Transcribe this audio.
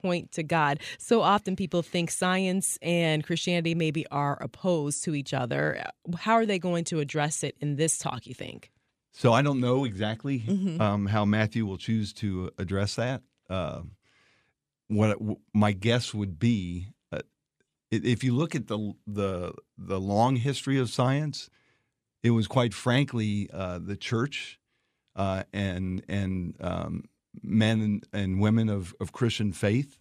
to god so often people think science and christianity maybe are opposed to each other how are they going to address it in this talk you think so i don't know exactly mm-hmm. um, how matthew will choose to address that uh, what it, my guess would be uh, if you look at the the, the long history of science it was quite frankly uh, the church uh, and and um, men and, and women of, of Christian faith